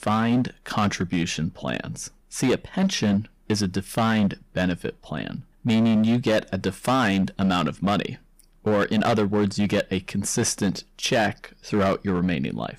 contribution plans. See, a pension is a defined benefit plan, meaning you get a defined amount of money. Or, in other words, you get a consistent check throughout your remaining